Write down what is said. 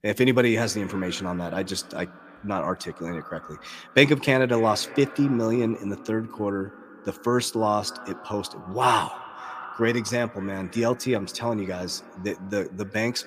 if anybody has the information on that i just i'm not articulating it correctly bank of canada lost 50 million in the third quarter the first lost it posted wow great example man dlt i'm telling you guys that the, the banks